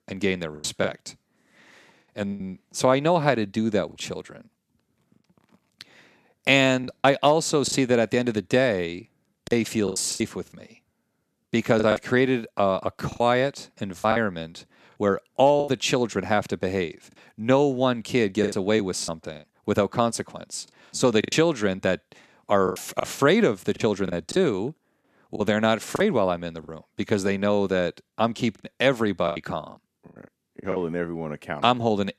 and gain their respect and so i know how to do that with children and I also see that at the end of the day, they feel safe with me because I've created a, a quiet environment where all the children have to behave. No one kid gets away with something without consequence. So the children that are f- afraid of the children that do, well, they're not afraid while I'm in the room because they know that I'm keeping everybody calm. You're holding everyone accountable. I'm holding